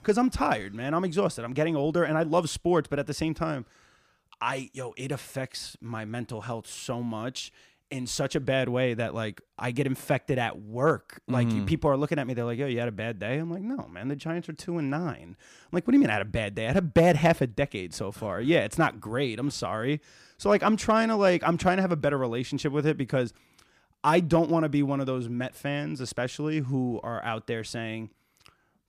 I'm tired, man. I'm exhausted. I'm getting older and I love sports, but at the same time, I, yo, it affects my mental health so much in such a bad way that, like, I get infected at work. Like, Mm -hmm. people are looking at me. They're like, yo, you had a bad day? I'm like, no, man. The Giants are two and nine. I'm like, what do you mean, I had a bad day? I had a bad half a decade so far. Yeah, it's not great. I'm sorry. So, like, I'm trying to, like, I'm trying to have a better relationship with it because, i don't want to be one of those met fans especially who are out there saying